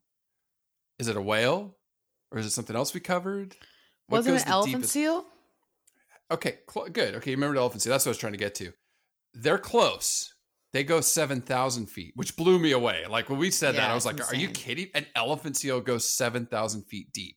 is it a whale or is it something else we covered? Was it an elephant deepest? seal? okay cl- good okay remember the elephant seal that's what i was trying to get to they're close they go 7,000 feet which blew me away like when we said yeah, that i was like insane. are you kidding? an elephant seal goes 7,000 feet